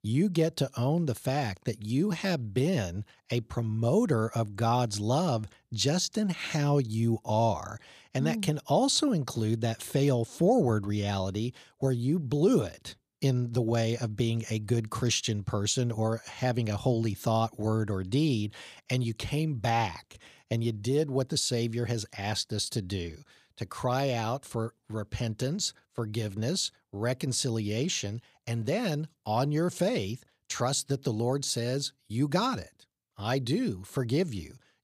You get to own the fact that you have been a promoter of God's love just in how you are. And that can also include that fail forward reality where you blew it. In the way of being a good Christian person or having a holy thought, word, or deed, and you came back and you did what the Savior has asked us to do to cry out for repentance, forgiveness, reconciliation, and then on your faith, trust that the Lord says, You got it. I do forgive you.